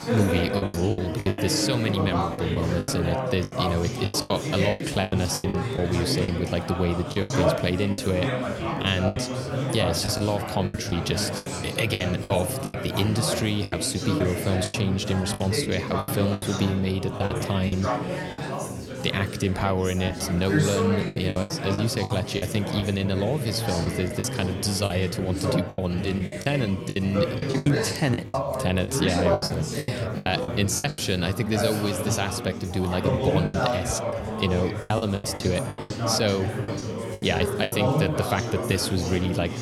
movie overall because there's so many memorable moments in it there's you know it, it's it got a lot of cleverness in what we were saying with like the way the joke is played into it and yeah it's just a lot of commentary just again of like the industry how superhero films changed in response to it how films were being made at that time the acting power in it, Nolan. You know, as, as you say, Kalechi, I think even in a lot of his films, there's this kind of desire to want to do Bond in tenant In Do you mean Tenet? Tenet. Yeah, I was a uh, Inception. I think there's always this aspect of doing like a Bond esque, you know, element to it. So. Yeah, I, th- I think that the fact that this was really like